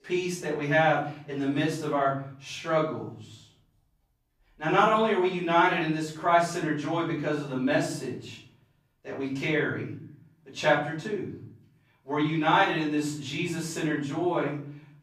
peace that we have in the midst of our struggles. Now, not only are we united in this Christ centered joy because of the message that we carry, but chapter two, we're united in this Jesus centered joy